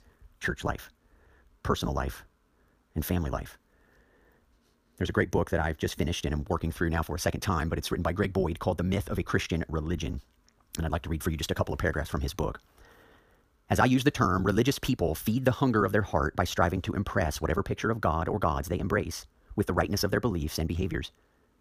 church life, personal life, and family life. There's a great book that I've just finished and am working through now for a second time, but it's written by Greg Boyd called The Myth of a Christian Religion. And I'd like to read for you just a couple of paragraphs from his book. As I use the term religious people feed the hunger of their heart by striving to impress whatever picture of God or gods they embrace with the rightness of their beliefs and behaviors